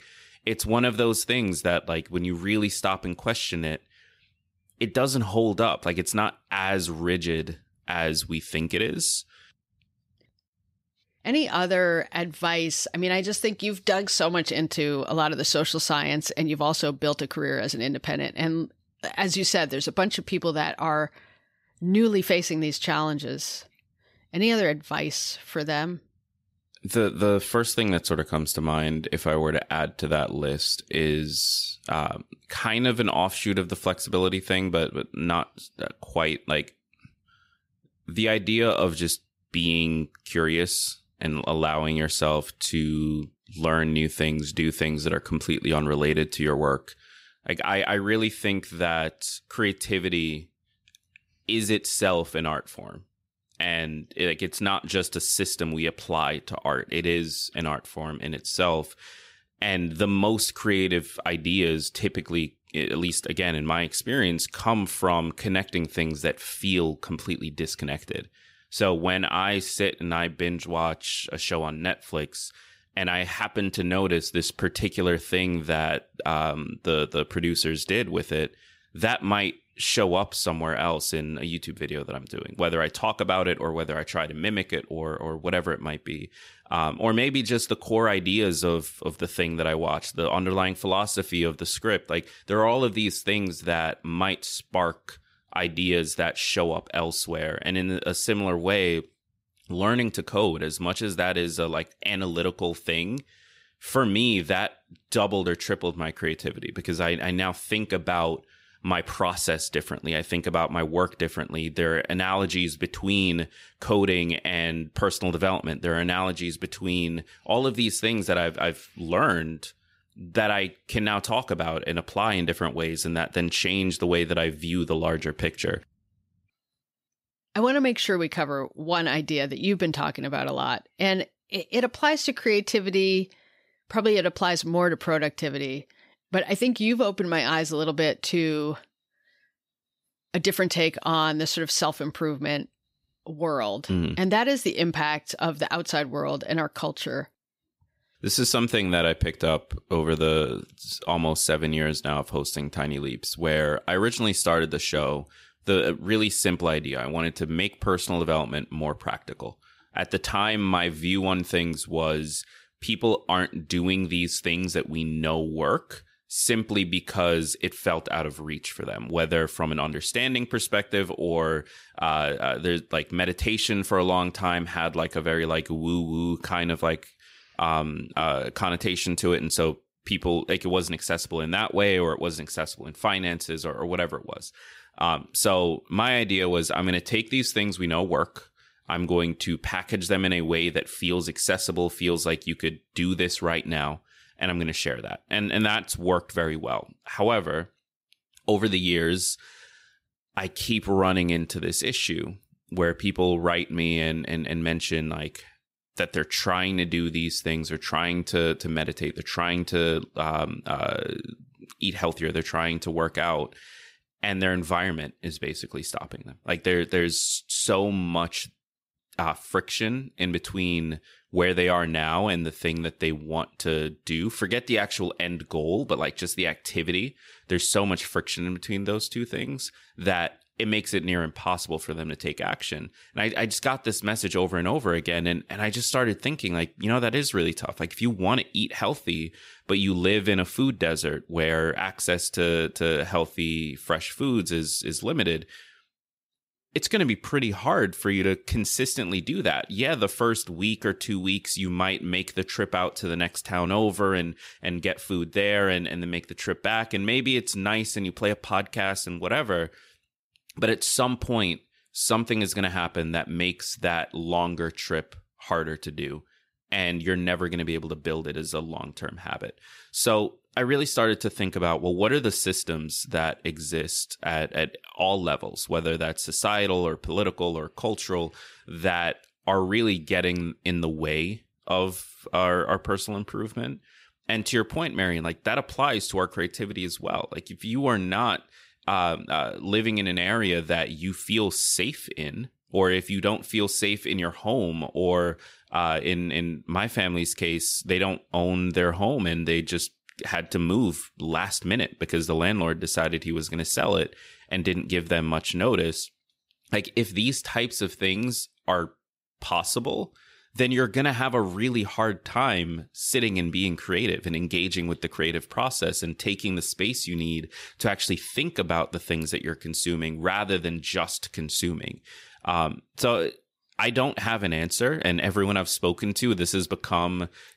it's one of those things that like when you really stop and question it it doesn't hold up. Like it's not as rigid as we think it is. Any other advice? I mean, I just think you've dug so much into a lot of the social science, and you've also built a career as an independent. And as you said, there's a bunch of people that are newly facing these challenges. Any other advice for them? The the first thing that sort of comes to mind, if I were to add to that list, is uh, kind of an offshoot of the flexibility thing, but but not quite like the idea of just being curious. And allowing yourself to learn new things, do things that are completely unrelated to your work. Like, I, I really think that creativity is itself an art form. And, it, like, it's not just a system we apply to art, it is an art form in itself. And the most creative ideas typically, at least again in my experience, come from connecting things that feel completely disconnected. So when I sit and I binge watch a show on Netflix and I happen to notice this particular thing that um, the the producers did with it, that might show up somewhere else in a YouTube video that I'm doing, whether I talk about it or whether I try to mimic it or or whatever it might be. Um, or maybe just the core ideas of, of the thing that I watch, the underlying philosophy of the script. Like there are all of these things that might spark ideas that show up elsewhere and in a similar way learning to code as much as that is a like analytical thing for me that doubled or tripled my creativity because i i now think about my process differently i think about my work differently there are analogies between coding and personal development there are analogies between all of these things that i've i've learned that i can now talk about and apply in different ways and that then change the way that i view the larger picture i want to make sure we cover one idea that you've been talking about a lot and it applies to creativity probably it applies more to productivity but i think you've opened my eyes a little bit to a different take on the sort of self-improvement world mm-hmm. and that is the impact of the outside world and our culture this is something that i picked up over the almost seven years now of hosting tiny leaps where i originally started the show the really simple idea i wanted to make personal development more practical at the time my view on things was people aren't doing these things that we know work simply because it felt out of reach for them whether from an understanding perspective or uh, uh, there's like meditation for a long time had like a very like woo-woo kind of like um uh, connotation to it and so people like it wasn't accessible in that way or it wasn't accessible in finances or, or whatever it was um, so my idea was i'm going to take these things we know work i'm going to package them in a way that feels accessible feels like you could do this right now and i'm going to share that and and that's worked very well however over the years i keep running into this issue where people write me and and, and mention like that they're trying to do these things, they're trying to to meditate, they're trying to um, uh, eat healthier, they're trying to work out, and their environment is basically stopping them. Like there, there's so much uh, friction in between where they are now and the thing that they want to do. Forget the actual end goal, but like just the activity. There's so much friction in between those two things that. It makes it near impossible for them to take action. And I, I just got this message over and over again. And, and I just started thinking, like, you know, that is really tough. Like, if you want to eat healthy, but you live in a food desert where access to to healthy, fresh foods is is limited, it's gonna be pretty hard for you to consistently do that. Yeah, the first week or two weeks you might make the trip out to the next town over and and get food there and and then make the trip back. And maybe it's nice and you play a podcast and whatever. But at some point, something is going to happen that makes that longer trip harder to do, and you're never going to be able to build it as a long term habit. So I really started to think about well, what are the systems that exist at, at all levels, whether that's societal or political or cultural, that are really getting in the way of our, our personal improvement? And to your point, Marion, like that applies to our creativity as well. Like if you are not uh, uh, living in an area that you feel safe in, or if you don't feel safe in your home, or uh, in in my family's case, they don't own their home and they just had to move last minute because the landlord decided he was going to sell it and didn't give them much notice. Like if these types of things are possible. Then you're going to have a really hard time sitting and being creative and engaging with the creative process and taking the space you need to actually think about the things that you're consuming rather than just consuming. Um, so I don't have an answer, and everyone I've spoken to, this has become